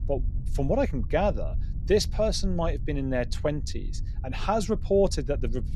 But from what I can gather, this person might have been in their twenties and has reported that the,